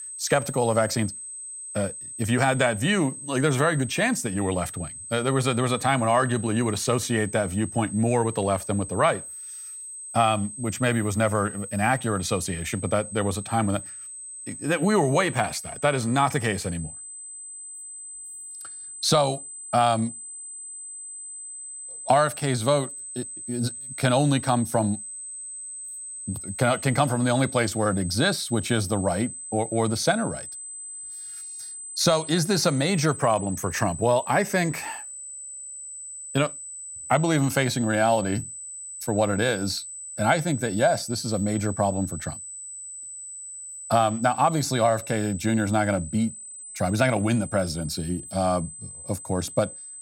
skeptical of vaccines, uh, if you had that view, like there's a very good chance that you were left-wing. Uh, there was a, there was a time when arguably you would associate that viewpoint more with the left than with the right, um, which maybe was never an accurate association, but that there was a time when that that we were way past that. That is not the case anymore. So, um, RFK's vote is, can only come from. Can come from the only place where it exists, which is the right or, or the center right. So, is this a major problem for Trump? Well, I think, you know, I believe in facing reality for what it is. And I think that, yes, this is a major problem for Trump. Um, now, obviously, RFK Jr. is not going to beat Trump. He's not going to win the presidency, uh, of course. But